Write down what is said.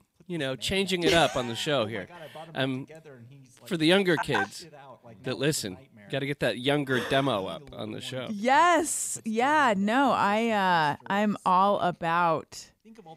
you know changing it up on the show here i'm um, for the younger kids that listen got to get that younger demo up on the show yes yeah no i uh i'm all about